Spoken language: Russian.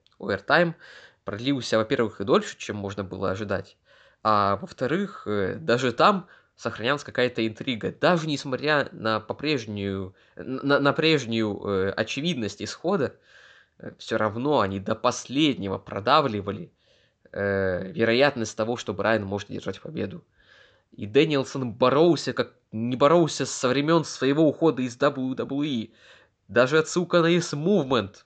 Overtime продлился, во-первых, и дольше, чем можно было ожидать. А во-вторых, даже там сохранялась какая-то интрига. Даже несмотря на, по-прежнюю, на-, на-, на прежнюю э- очевидность исхода, э- все равно они до последнего продавливали э- вероятность того, что Брайан может держать победу. И Дэниелсон боролся, как не боролся со времен своего ухода из WWE. Даже отсылка на из Movement